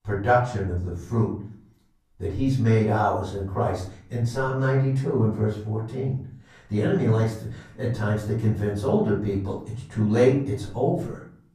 production of the fruit that he's made ours in christ in psalm ninety two and verse fourteen the enemy likes to, at times to convince older people it's too late it's over.